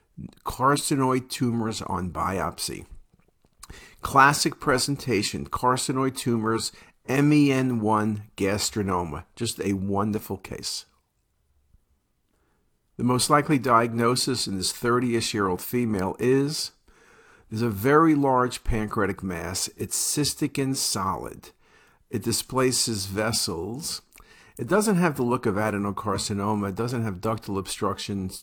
carcinoid tumors on biopsy. Classic presentation: carcinoid tumors, MEN1 gastrinoma. Just a wonderful case. The most likely diagnosis in this 30ish year old female is there's a very large pancreatic mass. It's cystic and solid. It displaces vessels. It doesn't have the look of adenocarcinoma, It doesn't have ductal obstructions,